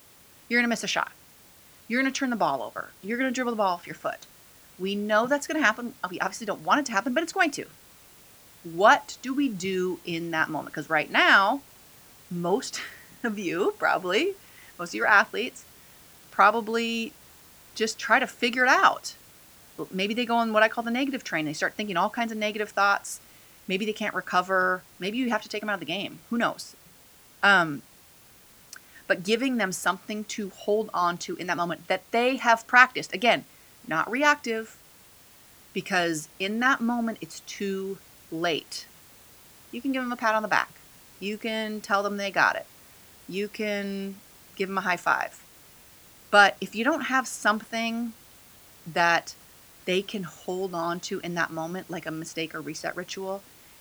you're going to miss a shot you're going to turn the ball over you're going to dribble the ball off your foot we know that's going to happen we obviously don't want it to happen but it's going to what do we do in that moment because right now most of you probably most of your athletes Probably just try to figure it out. Maybe they go on what I call the negative train. They start thinking all kinds of negative thoughts. Maybe they can't recover. Maybe you have to take them out of the game. Who knows? Um, but giving them something to hold on to in that moment that they have practiced. Again, not reactive, because in that moment, it's too late. You can give them a pat on the back, you can tell them they got it, you can give them a high five. But if you don't have something that they can hold on to in that moment, like a mistake or reset ritual,